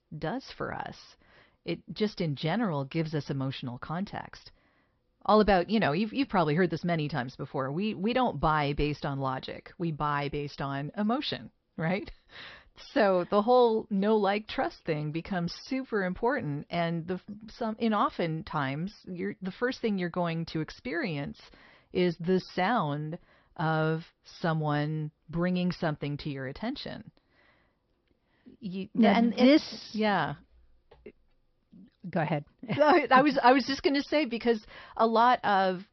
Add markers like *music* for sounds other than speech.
does for us it just in general gives us emotional context all about you know you've, you've probably heard this many times before we we don't buy based on logic we buy based on emotion right *laughs* So the whole no like trust thing becomes super important, and the some in often you're the first thing you're going to experience is the sound of someone bringing something to your attention. You, yeah, and this it, yeah, go ahead. *laughs* I, I was I was just going to say because a lot of